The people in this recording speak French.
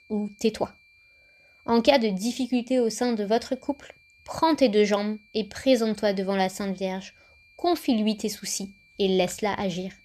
ou tais-toi. En cas de difficulté au sein de votre couple, prends tes deux jambes et présente-toi devant la Sainte Vierge, confie-lui tes soucis et laisse-la agir.